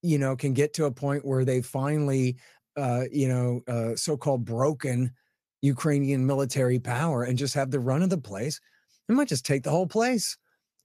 you know, can get to a point where they finally uh, you know uh, so-called broken, Ukrainian military power and just have the run of the place, it might just take the whole place.